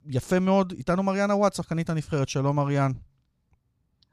יפה מאוד. איתנו מריאנה וואט, שחקנית הנבחרת. שלום מריאן. שלום שמעון, היי, מה